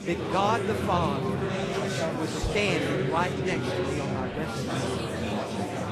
that god the father was standing right next to me on my left side